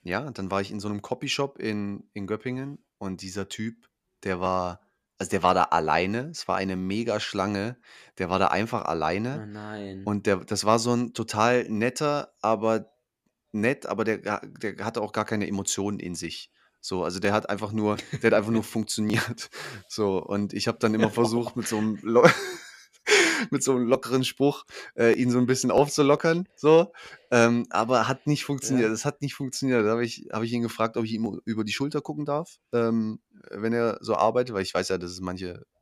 ja, dann war ich in so einem Copyshop in, in Göppingen und dieser Typ, der war, also der war da alleine, es war eine Megaschlange, der war da einfach alleine oh nein. und der, das war so ein total netter, aber nett, aber der, der hatte auch gar keine Emotionen in sich, so, also der hat einfach nur, der hat einfach nur funktioniert, so, und ich habe dann immer versucht ja, mit so einem... Mit so einem lockeren Spruch, äh, ihn so ein bisschen aufzulockern, so. Ähm, aber hat nicht funktioniert. Ja. Das hat nicht funktioniert. Da habe ich, hab ich ihn gefragt, ob ich ihm über die Schulter gucken darf, ähm, wenn er so arbeitet, weil ich weiß ja, dass es manche